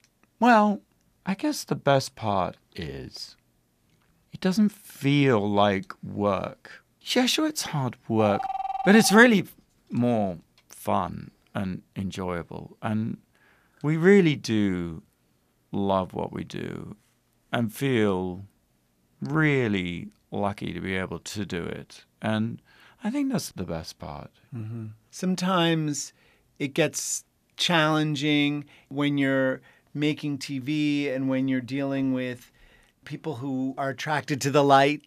Well, I guess the best part is it doesn't feel like work. Yeah, sure, it's hard work. But it's really more fun and enjoyable. And we really do love what we do and feel really lucky to be able to do it. And I think that's the best part. Mm-hmm. Sometimes it gets challenging when you're making TV and when you're dealing with people who are attracted to the